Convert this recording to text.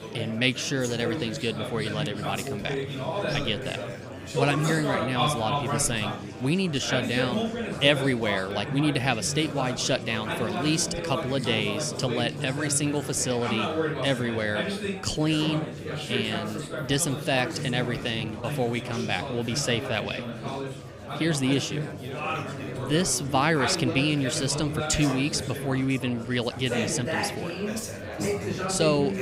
And make sure that everything's good before you let everybody come back. I get that. What I'm hearing right now is a lot of people saying we need to shut down everywhere. Like we need to have a statewide shutdown for at least a couple of days to let every single facility everywhere clean and disinfect and everything before we come back. We'll be safe that way. Here's the issue: this virus can be in your system for two weeks before you even really get any symptoms for it. Mm-hmm. So